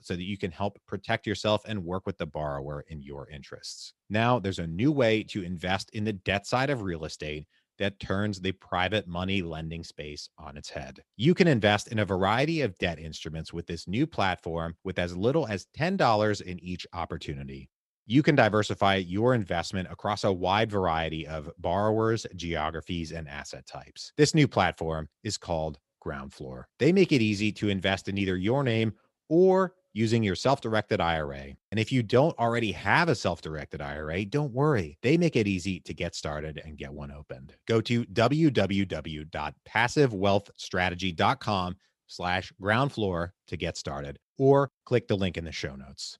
so that you can help protect yourself and work with the borrower in your interests. Now, there's a new way to invest in the debt side of real estate that turns the private money lending space on its head. You can invest in a variety of debt instruments with this new platform with as little as $10 in each opportunity you can diversify your investment across a wide variety of borrowers geographies and asset types this new platform is called groundfloor they make it easy to invest in either your name or using your self-directed ira and if you don't already have a self-directed ira don't worry they make it easy to get started and get one opened go to www.passivewealthstrategy.com slash groundfloor to get started or click the link in the show notes.